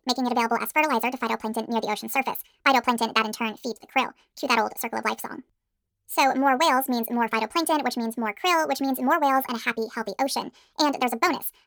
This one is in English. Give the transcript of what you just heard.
making it available as fertilizer to phytoplankton near the ocean surface phytoplankton that in turn feed the krill. Cue that old Circle of Life song. So more whales means more phytoplankton, which means more krill, which means more whales and a happy, healthy ocean. And there's a bonus.